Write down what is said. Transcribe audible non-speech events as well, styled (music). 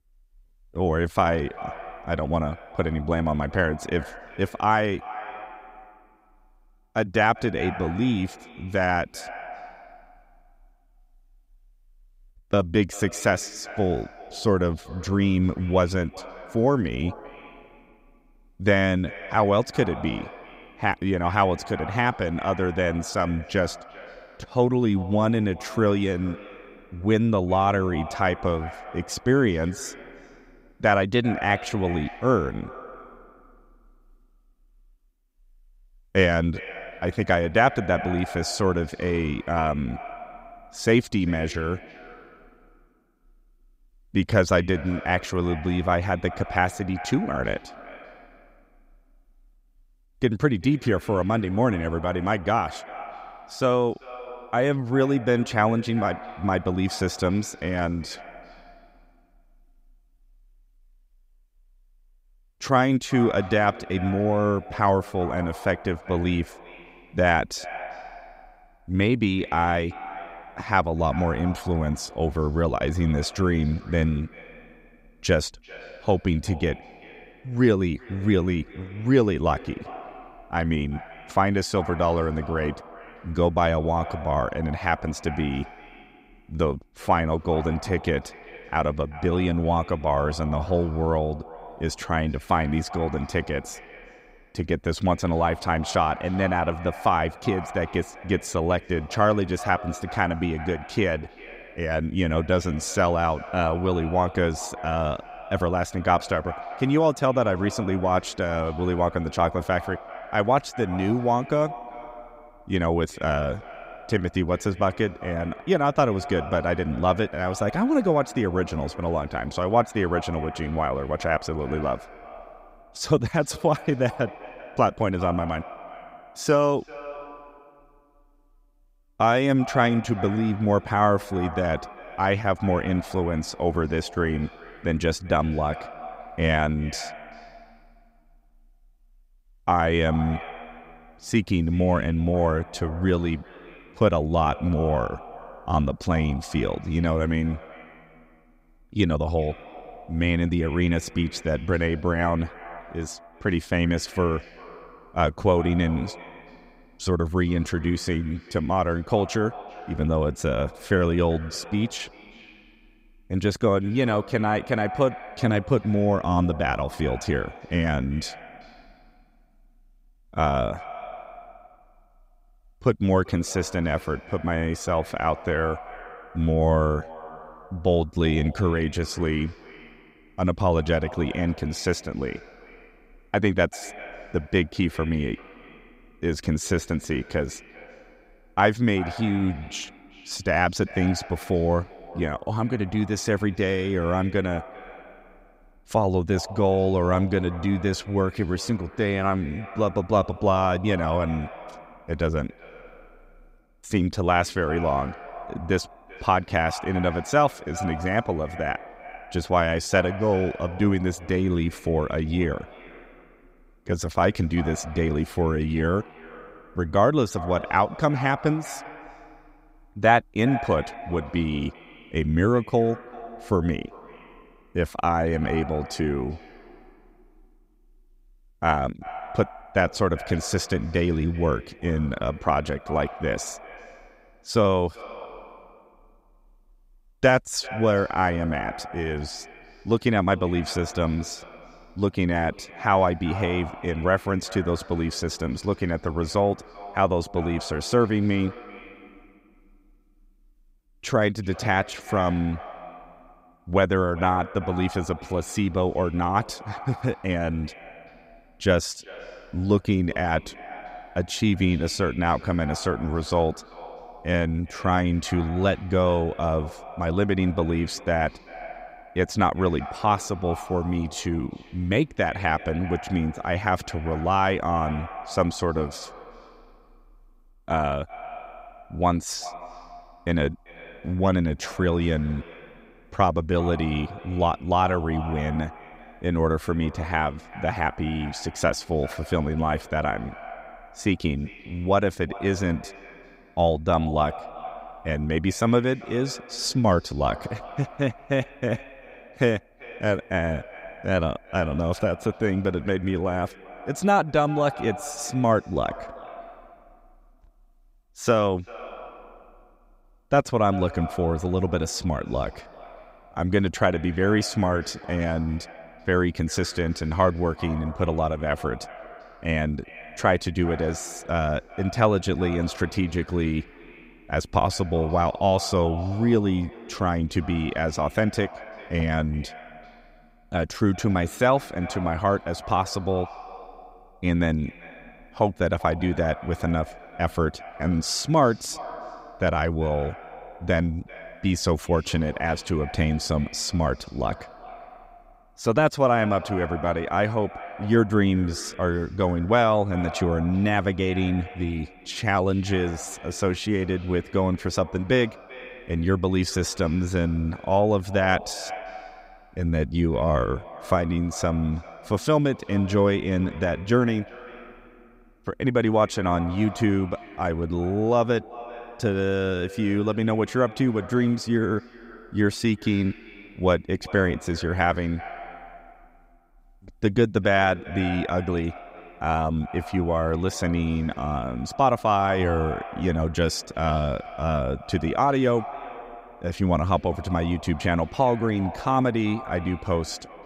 or if I I don't want to put any blame on my parents, if if I adapted a belief that the big successful Sort of dream wasn't for me, then how else could it be? How, you know, how else could it happen other than some just totally one in a trillion win the lottery type of experience that I didn't actually earn? And I think I adapted that belief as sort of a um, safety measure because i didn't actually believe i had the capacity to earn it getting pretty deep here for a monday morning everybody my gosh so i have really been challenging my my belief systems and trying to adapt a more powerful and effective belief that maybe i have a lot more influence over realizing this dream than just hoping to get really, really, really lucky. I mean, find a silver dollar in the great, go buy a wonka bar and it happens to be the final golden ticket out of a billion wonka bars and the whole world is trying to find these golden tickets. To get this once in a lifetime shot, and then out of the five kids that gets get selected, Charlie just happens to kind of be a good kid, and you know doesn't sell out uh, Willy Wonka's uh, everlasting gobstopper. Can you all tell that I recently watched uh, Willy Wonka and the Chocolate Factory? I watched the new Wonka, you know, with uh, Timothy. What's his bucket? And you know, I thought it was good, but I didn't love it. And I was like, I want to go watch the original. It's been a long time, so I watched the original with Gene Wilder, which I absolutely love. So that's why that. Plot point is on my mind. So I am trying to believe more powerfully that I have more influence over this dream than just dumb luck. And I am seeking more and more to really put a lot more on the playing field. You know what I mean? You know, the whole man in the arena speech that Brene Brown is pretty famous for. Uh, quoting and sort of reintroducing to modern culture even though it's a fairly old speech and just going you know can i can i put can i put more on the battlefield here and uh put more consistent effort put myself out there more boldly and courageously unapologetically and consistently i think that's the big key for me is consistency, because I've made huge stabs at things before. You know, oh, I'm going to do this every day, or I'm going to follow this goal, or I'm going to do this work every single day, and I'm blah blah blah blah blah. You know, and it doesn't seem to last very long. This podcast, in and of itself, is an example of that. Just why I set a goal of doing this daily for a year. Because if I can do this daily for a year, regardless of what outcome happens, that input would be a miracle for me if I am able to um, put that sort of consistent daily work in a project like this. So that's where I am at, is looking at my belief systems. Looking at how I behave in reference to those belief systems, looking at the result, how those beliefs are serving me, trying to detach from whether or not the belief is a placebo or not, (laughs) and just looking at achieving a certain outcome and a certain result, and trying to let go of my limiting beliefs that it's not really possible for me to make that happen, which means i have to rely on some sort of uh, once in a one in a trillion probability lot, lottery win in order for me to have the happy, successful fulfilling life that i'm seeking. what if it isn't all dumb luck? and maybe some of it is smart luck. (laughs) (laughs) and, uh, I, don't, I don't know if that's a thing but it made me laugh it's not dumb luck it's smart luck so that's what i'm looking for is a little bit of smart luck i'm going to try to be very smart and very consistent and hardworking and put a lot of effort and try to do it as uh, intelligently and strategically as possible while also really trying to be as authentic and uh, true to myself and to my heart as possible. And then hope that if I do that with enough effort and smarts, that I will then be so fortunate as to obtain some smart luck. So that's what I am up to, everybody. I hope your dreams are going well and that you are navigating the challenges associated with going for something big and your belief systems and all of that and that you are finding some fulfillment and joy in that journey for anybody watching on youtube i would love it to if you let me know what you're up to what dreams you're, you're seeking what experiences you're having the good the bad the ugly um, if you are listening on spotify or you know just uh, uh, to the audio if you want to hop over to my YouTube channel, Paul Green Comedy, I do post